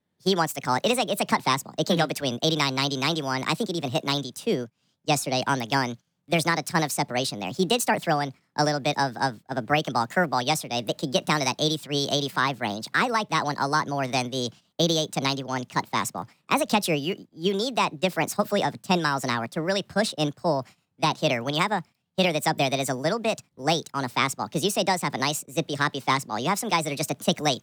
he wants to call it, it is a, it's a cut fastball. It can mm-hmm. go between 89, 90, 91. I think it even hit 92 yesterday on the gun. There's not a ton of separation there. He did start throwing... A little bit of of, of a breaking ball, curveball yesterday that could get down to that 83, 85 range. I like that one a lot more than the 88 to 91 cut fastball. As a catcher, you, you need that difference, hopefully, of 10 miles an hour to really push and pull that hitter. When you have a hitter that's up there that is a little bit late on a fastball, because you say it does have a nice zippy hoppy fastball, you have some guys that are just a tick late.